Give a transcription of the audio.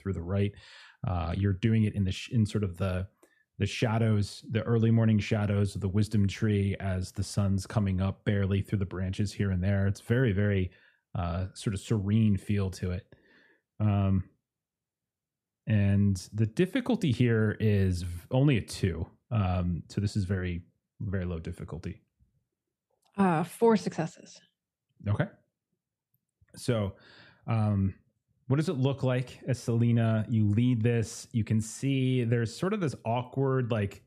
the right. Uh, you're doing it in the, sh- in sort of the, the shadows, the early morning shadows of the wisdom tree as the sun's coming up barely through the branches here and there. It's very, very, uh, sort of serene feel to it. Um, and the difficulty here is only a two. Um, so this is very, very low difficulty. Uh, four successes. Okay. So um, what does it look like as Selena? You lead this. You can see there's sort of this awkward, like